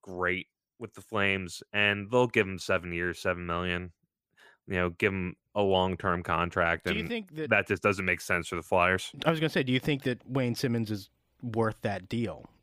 great with the Flames and they'll give him seven years, seven million. You know, give him a long term contract. And do you think that, that just doesn't make sense for the Flyers. I was going to say, do you think that Wayne Simmons is worth that deal?